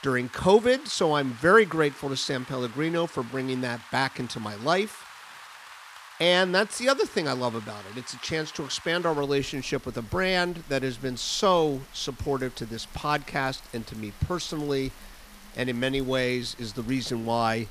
during covid so i'm very grateful to sam pellegrino for bringing that back into my life and that's the other thing i love about it it's a chance to expand our relationship with a brand that has been so supportive to this podcast and to me personally and in many ways is the reason why